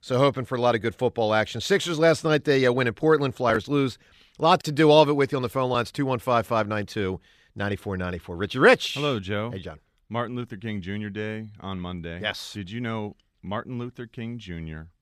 So, hoping for a lot of good football action. Sixers last night, they uh, win in Portland. Flyers lose. A lot to do. All of it with you on the phone lines. 215-592-9494. Richie Rich. Hello, Joe. Hey, John. Martin Luther King Jr. Day on Monday. Yes. Did you know Martin Luther King Jr.?